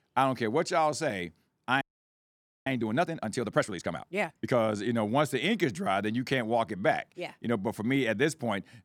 i don't care what y'all say i ain't doing nothing until the press release come out yeah because you know once the ink is dry then you can't walk it back yeah you know but for me at this point